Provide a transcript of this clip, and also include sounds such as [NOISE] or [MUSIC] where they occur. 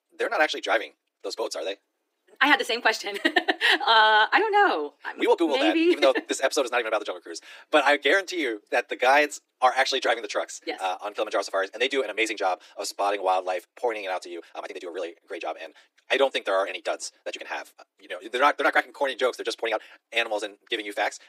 they're not actually driving those boats, are they? I had the same question. [LAUGHS] uh, I don't know. I'm we will Google maybe. that, even though this episode is not even about the Jungle Cruise. But I guarantee you that the guides are actually driving the trucks yes. uh, on Kilimanjaro safaris, and they do an amazing job of spotting wildlife, pointing it out to you. Um, I think they do a really great job, and I don't think there are any duds that you can have. Uh, you know, they're not they're not cracking corny jokes. They're just pointing out. Animals and giving you facts.